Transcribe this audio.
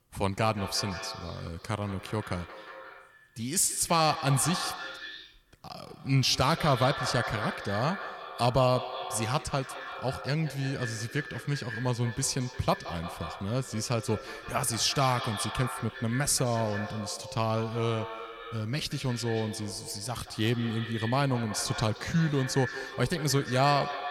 von Garden of Sinners oder äh, Karano Kyokai. Die ist zwar an sich ein starker weiblicher Charakter, aber sie hat halt auch irgendwie, also sie wirkt auf mich auch immer so ein bisschen platt einfach, ne? Sie ist halt so, ja, sie ist stark und sie kämpft mit einem Messer und, und ist total äh, äh, mächtig und so und sie, sie sagt jedem irgendwie ihre Meinung und ist total kühl und so. Aber ich denke mir so, ja,